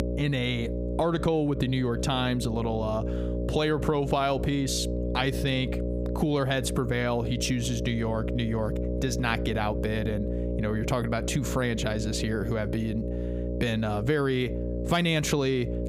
in a article with the new york times a little uh, player profile piece i think cooler heads prevail he chooses new york new york does not get outbid and you know you're talking about two franchises here who have been, been uh, very financially